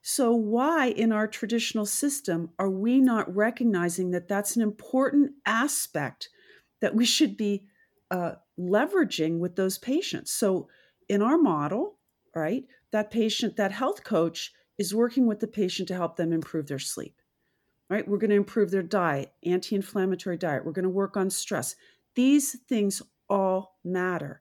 So why in our traditional system are we not recognizing that that's an important aspect that we should be uh, leveraging with those patients So, in our model, right, that patient, that health coach is working with the patient to help them improve their sleep. Right, we're going to improve their diet, anti inflammatory diet. We're going to work on stress. These things all matter.